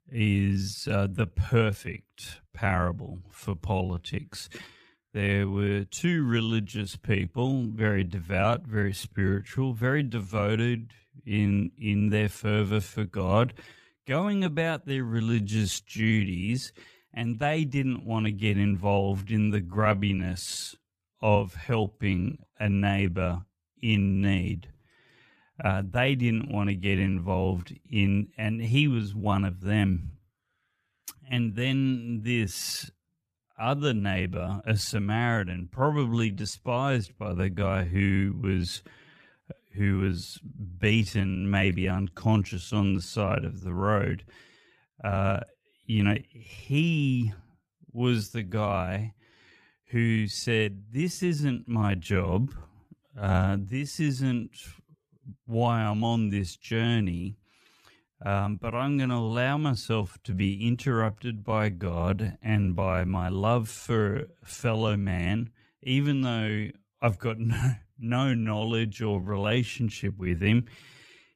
is uh, the perfect parable for politics. There were two religious people, very devout, very spiritual, very devoted in, in their fervour for God, going about their religious duties, and they didn't want to get involved in the grubbiness of helping a neighbour in need. Uh, they didn't want to get involved in, and he was one of them. And then this other neighbour, a Samaritan, probably despised by the guy who was who was beaten maybe unconscious on the side of the road uh, you know he was the guy who said this isn't my job uh, this isn't why i'm on this journey um, but i'm going to allow myself to be interrupted by god and by my love for fellow man even though i've got no, no knowledge or relationship with him